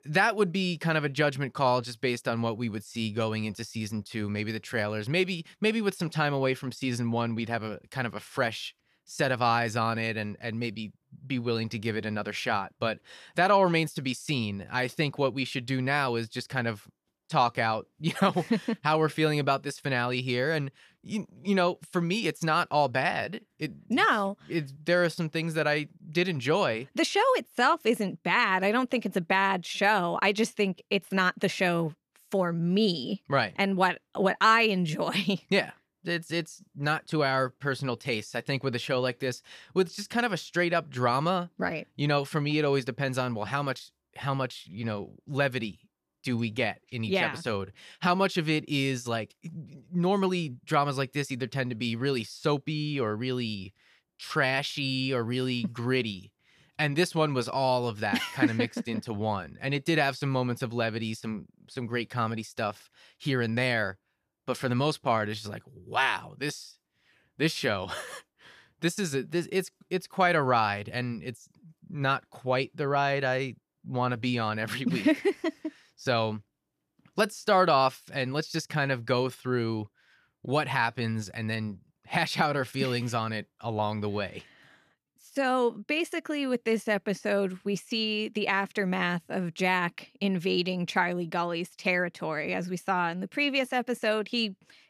that would be kind of a judgment call just based on what we would see going into season 2 maybe the trailers maybe maybe with some time away from season 1 we'd have a kind of a fresh set of eyes on it and and maybe be willing to give it another shot but that all remains to be seen i think what we should do now is just kind of Talk out, you know, how we're feeling about this finale here. And you, you know, for me, it's not all bad. It no. It, it, there are some things that I did enjoy. The show itself isn't bad. I don't think it's a bad show. I just think it's not the show for me. Right. And what what I enjoy. Yeah. It's it's not to our personal tastes, I think, with a show like this, with just kind of a straight-up drama. Right. You know, for me, it always depends on well, how much how much, you know, levity. Do we get in each yeah. episode? How much of it is like normally dramas like this either tend to be really soapy or really trashy or really gritty, and this one was all of that kind of mixed into one. And it did have some moments of levity, some some great comedy stuff here and there, but for the most part, it's just like wow, this this show, this is a, this, it's it's quite a ride, and it's not quite the ride I want to be on every week. so let's start off and let's just kind of go through what happens and then hash out our feelings on it along the way so basically with this episode we see the aftermath of jack invading charlie gully's territory as we saw in the previous episode he